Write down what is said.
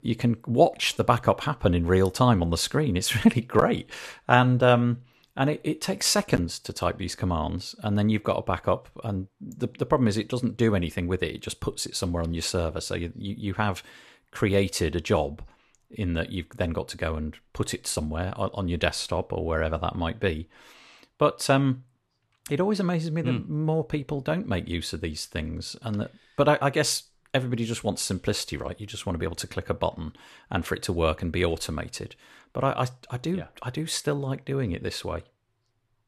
you can watch the backup happen in real time on the screen it's really great and um and it, it takes seconds to type these commands, and then you've got a backup. And the, the problem is, it doesn't do anything with it. It just puts it somewhere on your server. So you, you have created a job, in that you've then got to go and put it somewhere on your desktop or wherever that might be. But um, it always amazes me that mm. more people don't make use of these things. And that, but I, I guess. Everybody just wants simplicity, right? You just want to be able to click a button and for it to work and be automated. But I, I, I do yeah. I do still like doing it this way.